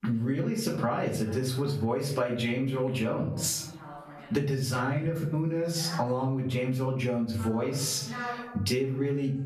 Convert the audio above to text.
really surprised that this was voiced by James Earl Jones. The design of Unas, along with James Earl Jones' voice, did really